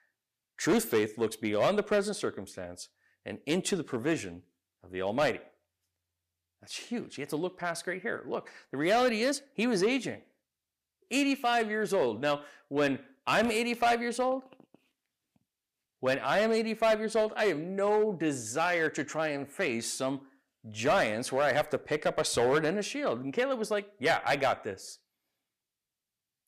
Truth faith looks beyond the present circumstance and into the provision of the Almighty. That's huge. You have to look past right here. Look, the reality is he was aging. 85 years old. Now, when I'm 85 years old, when I am 85 years old, I have no desire to try and face some giants where I have to pick up a sword and a shield. And Caleb was like, yeah, I got this.